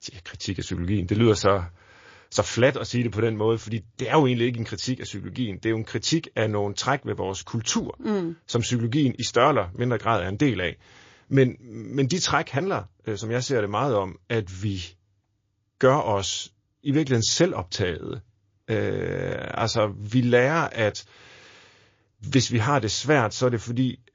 kritik af psykologien, det lyder så... Så fladt at sige det på den måde, fordi det er jo egentlig ikke en kritik af psykologien. Det er jo en kritik af nogle træk ved vores kultur, mm. som psykologien i større eller mindre grad er en del af. Men, men de træk handler, øh, som jeg ser det meget om, at vi gør os i virkeligheden selvoptaget. Øh, altså vi lærer, at hvis vi har det svært, så er det fordi,